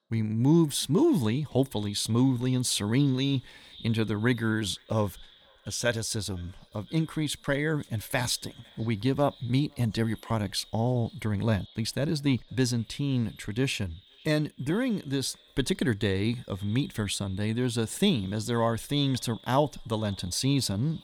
we move smoothly, hopefully smoothly and serenely, into the rigors of asceticism, of increased prayer and fasting. We give up meat and dairy products all during Lent. At least that is the Byzantine tradition. And during this particular day of meat fair sunday there's a theme as there are themes throughout the lenten season